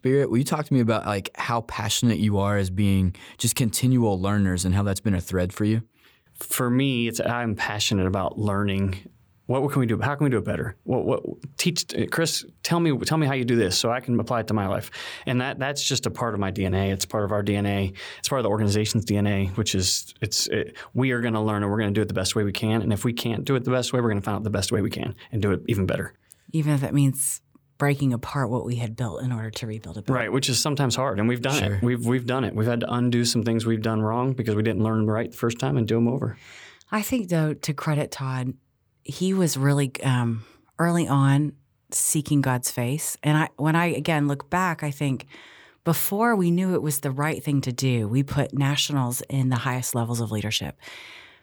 Will you talk to me about like how passionate you are as being just continual learners and how that's been a thread for you? For me, it's I'm passionate about learning what can we do? How can we do it better? What, what, teach Chris? Tell me, tell me how you do this, so I can apply it to my life. And that, thats just a part of my DNA. It's part of our DNA. It's part of the organization's DNA. Which is, it's—we it, are going to learn, and we're going to do it the best way we can. And if we can't do it the best way, we're going to find out the best way we can and do it even better. Even if it means breaking apart what we had built in order to rebuild it. Better. Right. Which is sometimes hard. And we've done sure. it. We've we've done it. We've had to undo some things we've done wrong because we didn't learn right the first time and do them over. I think though, to credit Todd. He was really um, early on seeking God's face, and I, when I again look back, I think before we knew it was the right thing to do, we put nationals in the highest levels of leadership